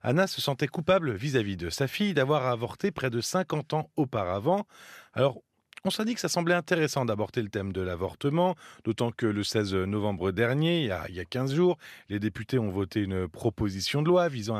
Anna se sentait coupable vis-à-vis de sa fille d'avoir avorté près de 50 ans auparavant. Alors on s'est dit que ça semblait intéressant d'aborder le thème de l'avortement, d'autant que le 16 novembre dernier, il y a 15 jours, les députés ont voté une proposition de loi visant